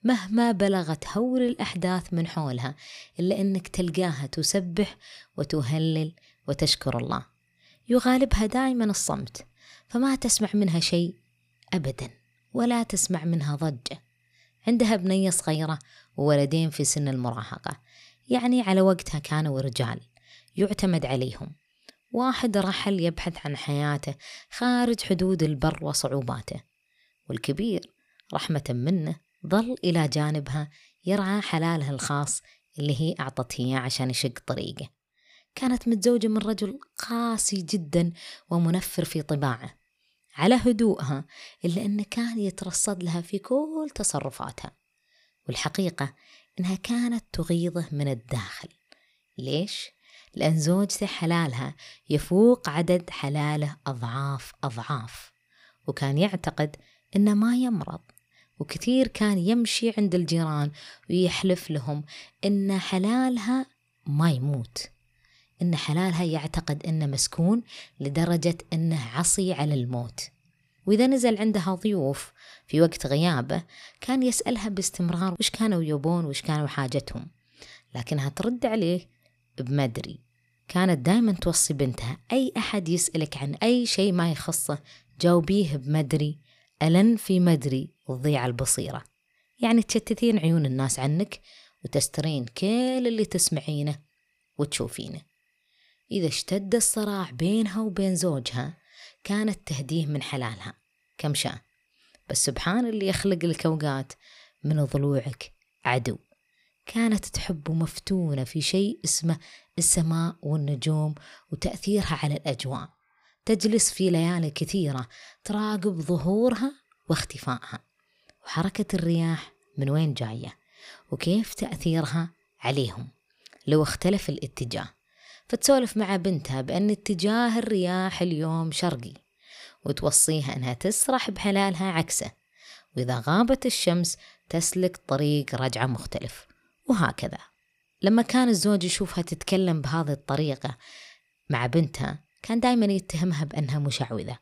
مهما بلغت هول الاحداث من حولها الا انك تلقاها تسبح وتهلل وتشكر الله يغالبها دائما الصمت فما تسمع منها شيء ابدا ولا تسمع منها ضجة عندها بنية صغيرة وولدين في سن المراهقة يعني على وقتها كانوا رجال يعتمد عليهم واحد رحل يبحث عن حياته خارج حدود البر وصعوباته والكبير رحمة منه ظل إلى جانبها يرعى حلالها الخاص اللي هي أعطته إياه عشان يشق طريقه كانت متزوجة من رجل قاسي جدا ومنفر في طباعه على هدوءها إلا أنه كان يترصد لها في كل تصرفاتها والحقيقة أنها كانت تغيظه من الداخل ليش؟ لأن زوجته حلالها يفوق عدد حلاله أضعاف أضعاف وكان يعتقد أنه ما يمرض وكثير كان يمشي عند الجيران ويحلف لهم أن حلالها ما يموت ان حلالها يعتقد انه مسكون لدرجة انه عصي على الموت واذا نزل عندها ضيوف في وقت غيابه كان يسألها باستمرار وش كانوا يبون وش كانوا حاجتهم لكنها ترد عليه بمدري كانت دايما توصي بنتها اي احد يسألك عن اي شيء ما يخصه جاوبيه بمدري ألن في مدري وضيع البصيرة يعني تشتتين عيون الناس عنك وتسترين كل اللي تسمعينه وتشوفينه إذا اشتد الصراع بينها وبين زوجها كانت تهديه من حلالها كم شاء بس سبحان اللي يخلق الكوكات من ضلوعك عدو كانت تحب مفتونة في شيء اسمه السماء والنجوم وتأثيرها على الأجواء تجلس في ليالي كثيرة تراقب ظهورها واختفائها وحركة الرياح من وين جاية وكيف تأثيرها عليهم لو اختلف الاتجاه فتسولف مع بنتها بأن اتجاه الرياح اليوم شرقي وتوصيها أنها تسرح بحلالها عكسه وإذا غابت الشمس تسلك طريق رجعة مختلف وهكذا لما كان الزوج يشوفها تتكلم بهذه الطريقة مع بنتها كان دايما يتهمها بأنها مشعوذة